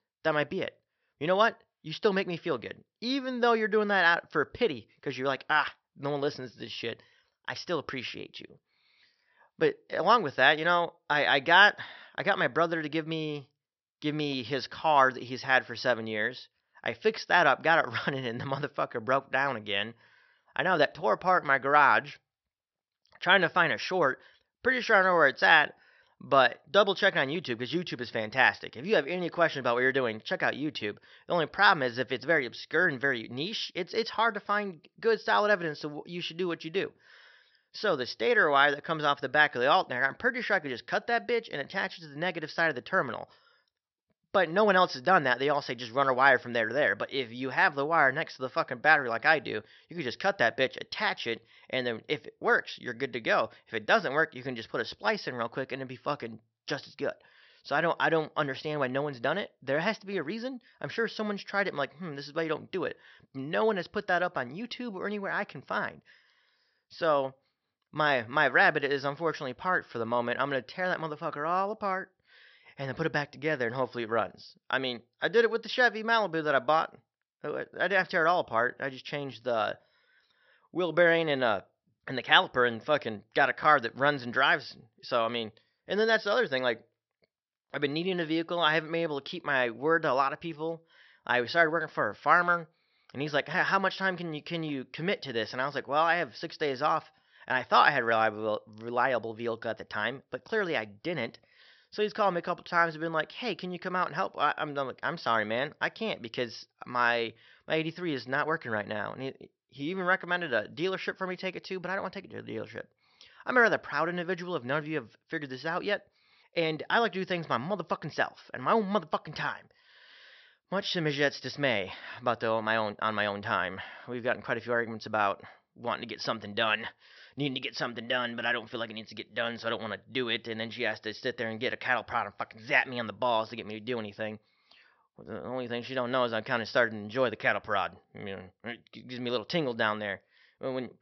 that might be it. You know what? You still make me feel good, even though you're doing that out for pity because you're like, ah, no one listens to this shit. I still appreciate you. But along with that, you know, I, I got, I got my brother to give me, give me his car that he's had for seven years. I fixed that up, got it running, and the motherfucker broke down again. I know that tore apart my garage trying to find a short pretty sure i know where it's at but double check on youtube because youtube is fantastic if you have any question about what you're doing check out youtube the only problem is if it's very obscure and very niche it's, it's hard to find good solid evidence of what you should do what you do so the stator wire that comes off the back of the alternator i'm pretty sure i could just cut that bitch and attach it to the negative side of the terminal but no one else has done that. They all say just run a wire from there to there. But if you have the wire next to the fucking battery like I do, you can just cut that bitch, attach it, and then if it works, you're good to go. If it doesn't work, you can just put a splice in real quick and it'd be fucking just as good. So I don't I don't understand why no one's done it. There has to be a reason. I'm sure someone's tried it and like, hmm, this is why you don't do it. No one has put that up on YouTube or anywhere I can find. So my my rabbit is unfortunately part for the moment. I'm gonna tear that motherfucker all apart. And then put it back together, and hopefully it runs. I mean, I did it with the Chevy Malibu that I bought. I didn't have to tear it all apart. I just changed the wheel bearing and uh and the caliper, and fucking got a car that runs and drives. So I mean, and then that's the other thing. Like, I've been needing a vehicle. I haven't been able to keep my word to a lot of people. I started working for a farmer, and he's like, hey, "How much time can you can you commit to this?" And I was like, "Well, I have six days off." And I thought I had reliable reliable vehicle at the time, but clearly I didn't. So he's called me a couple times and been like, hey, can you come out and help? I'm, I'm like, I'm sorry, man. I can't because my my 83 is not working right now. And he, he even recommended a dealership for me to take it to, but I don't want to take it to the dealership. I'm a rather proud individual. if None of you have figured this out yet. And I like to do things my motherfucking self and my own motherfucking time. Much to Majette's dismay about the, on my own on my own time. We've gotten quite a few arguments about wanting to get something done. Needing to get something done, but I don't feel like it needs to get done, so I don't want to do it. And then she has to sit there and get a cattle prod and fucking zap me on the balls to get me to do anything. Well, the only thing she don't know is I'm kind of starting to enjoy the cattle prod. You know, it gives me a little tingle down there. When